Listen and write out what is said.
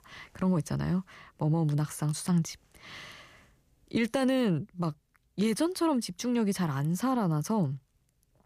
그런 거 있잖아요 뭐뭐 문학상 수상집 일단은 막 예전처럼 집중력이 잘안 살아나서